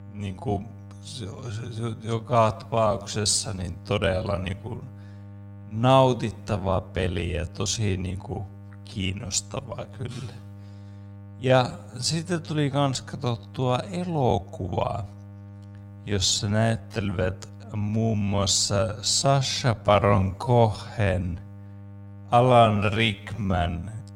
niin se, se, joka tapauksessa niin todella niin kuin nautittava peli ja tosi niin kiinnostava kyllä. Ja sitten tuli myös katsottua elokuvaa, jossa näyttelivät muun muassa Sasha baron Kohen, Alan Rickman,